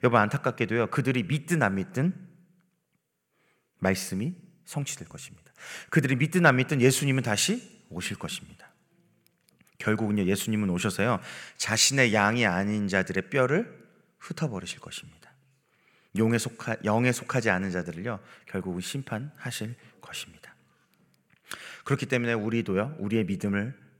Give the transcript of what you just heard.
여러분 안타깝게도요 그들이 믿든 안 믿든 말씀이 성취될 것입니다. 그들이 믿든 안 믿든 예수님은 다시 오실 것입니다. 결국은요 예수님은 오셔서요 자신의 양이 아닌 자들의 뼈를 흩어 버리실 것입니다. 용의 속하 영의 속하지 않은 자들을요 결국은 심판하실 것입니다. 그렇기 때문에 우리도요 우리의 믿음을